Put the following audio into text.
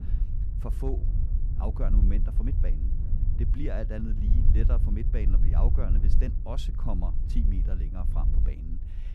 for få afgørende momenter for midtbanen. Det bliver alt andet lige lettere for midtbanen at blive afgørende, hvis den også kommer 10 meter længere frem på banen.